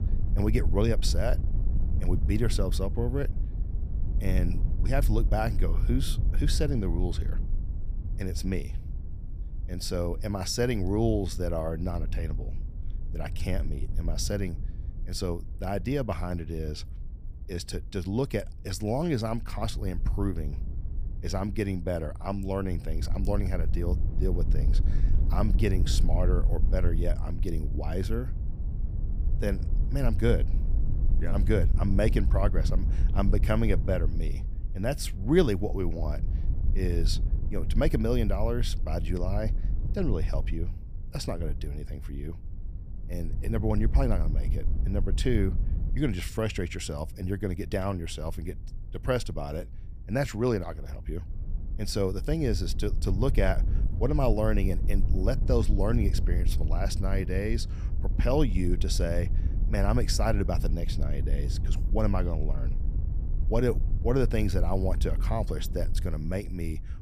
and we get really upset and we beat ourselves up over it and we have to look back and go who's who's setting the rules here and it's me and so am i setting rules that are not attainable that i can't meet am i setting and so the idea behind it is is to to look at as long as I'm constantly improving, as I'm getting better, I'm learning things, I'm learning how to deal deal with things, I'm getting smarter or better yet, I'm getting wiser, then man, I'm good. Yeah. I'm good. I'm making progress. I'm I'm becoming a better me. And that's really what we want is, you know, to make a million dollars by July doesn't really help you. That's not going to do anything for you. And, and number one, you're probably not going to make it. And number two, you're going to just frustrate yourself and you're going to get down yourself and get depressed about it. And that's really not going to help you. And so the thing is, is to, to look at what am I learning and, and let those learning experiences from the last 90 days propel you to say, man, I'm excited about the next 90 days because what am I going to learn? What, it, what are the things that I want to accomplish that's going to make me